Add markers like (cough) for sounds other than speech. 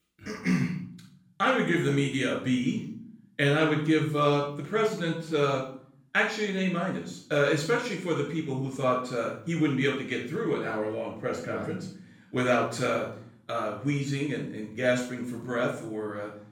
(clears throat) I would give the media a B and I would give, uh, the president, uh, actually an A minus, uh, especially for the people who thought, uh, he wouldn't be able to get through an hour long press conference right. without, uh, uh, wheezing and, and gasping for breath or, uh, uh,